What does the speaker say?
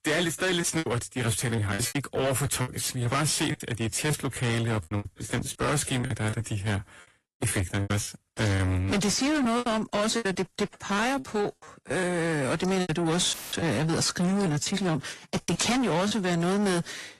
det er lidt, stadig lidt snævert at de resultater, vi har, det skal ikke overfortolkes. Vi har bare set, at i testlokale og på nogle bestemte spørgeskemaer, der er der de her effekter, ikke også? Øhm... Men det siger jo noget om også, eller det, det peger på, øh, og det mener jeg, du også øh, er ved at skrive en artikel om, at det kan jo også være noget med,